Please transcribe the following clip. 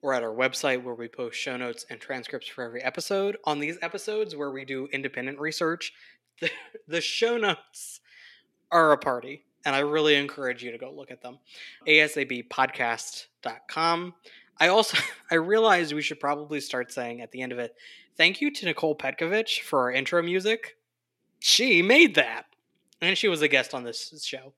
or at our website where we post show notes and transcripts for every episode. On these episodes where we do independent research, the, the show notes are a party and I really encourage you to go look at them. ASABpodcast.com i also i realized we should probably start saying at the end of it thank you to nicole petkovich for our intro music she made that and she was a guest on this show